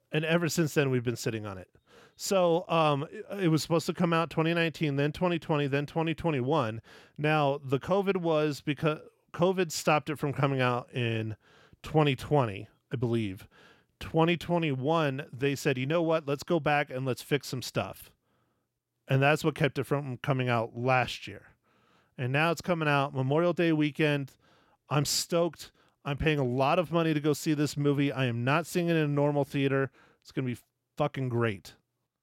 And ever since then, we've been sitting on it. So um, it, it was supposed to come out 2019, then 2020, then 2021. Now the COVID was because COVID stopped it from coming out in 2020, I believe. 2021, they said, you know what? Let's go back and let's fix some stuff and that's what kept it from coming out last year and now it's coming out memorial day weekend i'm stoked i'm paying a lot of money to go see this movie i am not seeing it in a normal theater it's going to be fucking great